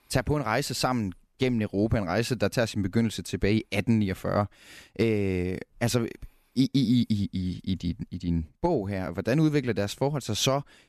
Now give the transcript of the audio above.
tager på en rejse sammen gennem Europa, en rejse, der tager sin begyndelse tilbage i 1849. Øh, altså, i, i, i, i, i, i, din, i din bog her. Hvordan udvikler deres forhold sig så